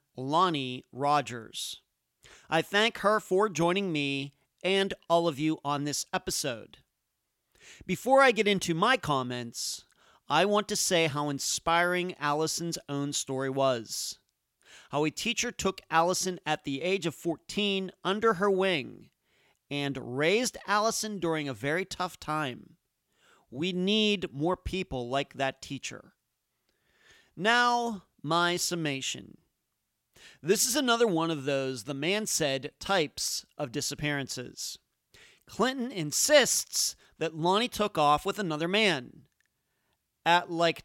Lonnie Rogers. I thank her for joining me and all of you on this episode. Before I get into my comments, I want to say how inspiring Allison's own story was. How a teacher took Allison at the age of 14 under her wing and raised Allison during a very tough time. We need more people like that teacher. Now, my summation. This is another one of those the man said types of disappearances. Clinton insists that Lonnie took off with another man at like